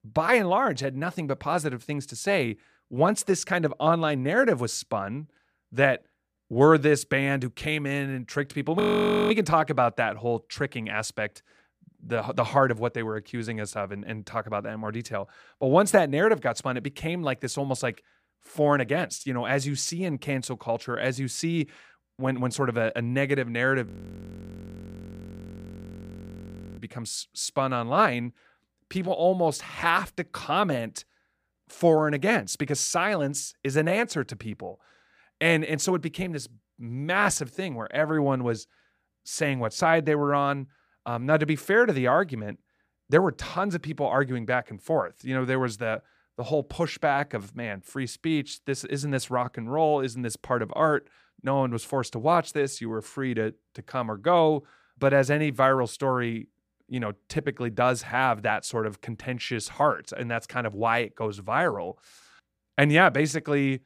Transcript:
by and large had nothing but positive things to say. Once this kind of online narrative was spun, that were this band who came in and tricked people, and we can talk about that whole tricking aspect, the the heart of what they were accusing us of and, and talk about that in more detail. But once that narrative got spun, it became like this almost like for and against. You know, as you see in cancel culture, as you see when, when sort of a, a negative narrative becomes spun online, people almost have to comment for and against because silence is an answer to people. And and so it became this massive thing where everyone was saying what side they were on. Um, now, to be fair to the argument, there were tons of people arguing back and forth. You know, there was the the whole pushback of man, free speech. This isn't this rock and roll. Isn't this part of art? No one was forced to watch this. You were free to to come or go. But as any viral story, you know, typically does have that sort of contentious heart, and that's kind of why it goes viral. And yeah, basically